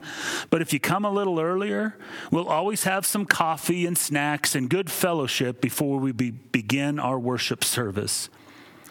but if you come a little earlier We'll always have some coffee and snacks and good fellowship before we be begin our worship service.